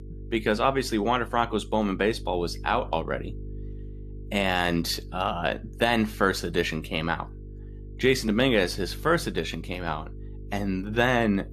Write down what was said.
because obviously Wanda Franco's Bowman baseball was out already, and uh, then first edition came out. Jason Dominguez, his first edition came out, and then